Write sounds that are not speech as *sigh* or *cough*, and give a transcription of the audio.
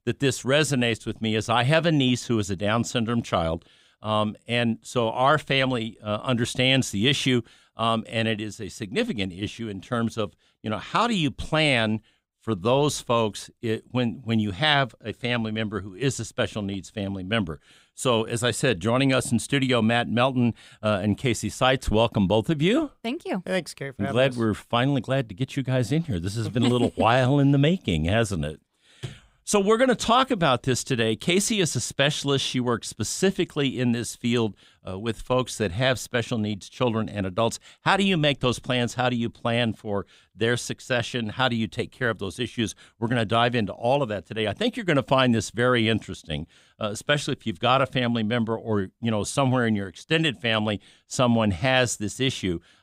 that this resonates with me is i have a niece who is a down syndrome child um, and so our family uh, understands the issue um, and it is a significant issue in terms of you know how do you plan for those folks, it, when when you have a family member who is a special needs family member, so as I said, joining us in studio, Matt Melton uh, and Casey Seitz. welcome both of you. Thank you. Thanks, Gary. Glad us. we're finally glad to get you guys in here. This has been a little *laughs* while in the making, hasn't it? so we're going to talk about this today casey is a specialist she works specifically in this field uh, with folks that have special needs children and adults how do you make those plans how do you plan for their succession how do you take care of those issues we're going to dive into all of that today i think you're going to find this very interesting uh, especially if you've got a family member or you know somewhere in your extended family someone has this issue